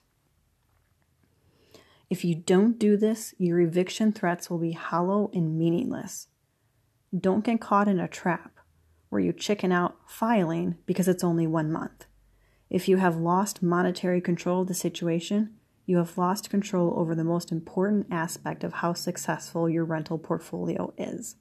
If you don't do this, your eviction threats will be hollow and meaningless. Don't get caught in a trap where you chicken out filing because it's only one month. If you have lost monetary control of the situation, you have lost control over the most important aspect of how successful your rental portfolio is.